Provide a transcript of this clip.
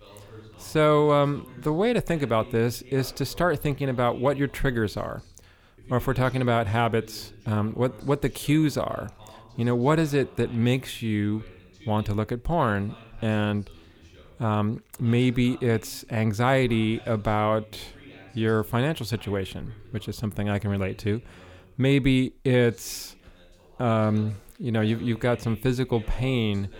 So um, the way to think about this is to start thinking about what your triggers are, or if we're talking about habits, um, what what the cues are. You know, what is it that makes you want to look at porn? And um, maybe it's anxiety about your financial situation, which is something I can relate to. Maybe it's um, you know you've, you've got some physical pain